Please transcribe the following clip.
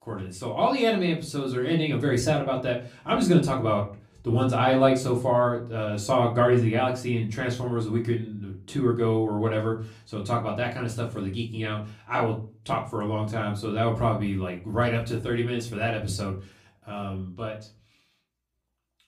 this. So, all the anime episodes are ending. I'm very sad about that. I'm just going to talk about the ones I like so far. Uh, saw Guardians of the Galaxy and Transformers a week or two ago or whatever. So, talk about that kind of stuff for the geeking out. I will talk for a long time so that would probably be like right up to 30 minutes for that episode um but